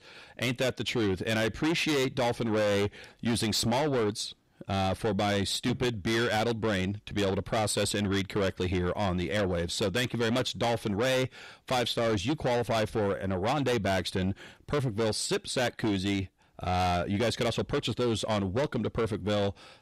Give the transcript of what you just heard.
Ain't that the truth? And I appreciate Dolphin Ray using small words. Uh, for my stupid beer addled brain to be able to process and read correctly here on the airwaves so thank you very much dolphin ray five stars you qualify for an Aronde bagston perfectville sip sack Koozie. Uh you guys could also purchase those on